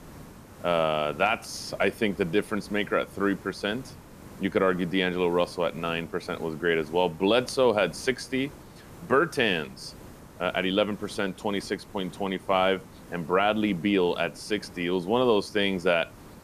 Uh, that's, I think, the difference maker at 3%. You could argue D'Angelo Russell at 9% was great as well. Bledsoe had 60. Bertans uh, at 11%, 26.25. And Bradley Beal at 60. It was one of those things that